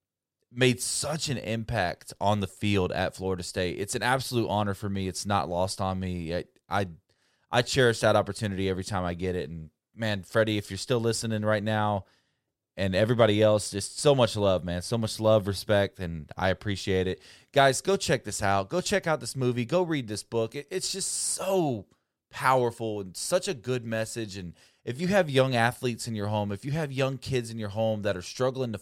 made such an impact on the field at Florida State. It's an absolute honor for me. It's not lost on me. I I, I cherish that opportunity every time I get it. And man, Freddie, if you're still listening right now and everybody else just so much love man so much love respect and i appreciate it guys go check this out go check out this movie go read this book it's just so powerful and such a good message and if you have young athletes in your home if you have young kids in your home that are struggling to